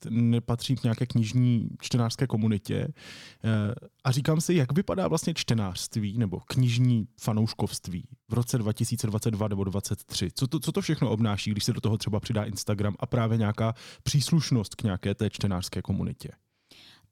Nepatřím k nejakej knižní čtenářské komunite. A říkám si, jak vypadá vlastne čtenářství nebo knižní fanouškovství v roce 2022 nebo 2023. Co to, co to všechno obnáší, když se do toho třeba přidá Instagram a práve nejaká příslušnost k nějaké té čtenářské komunite?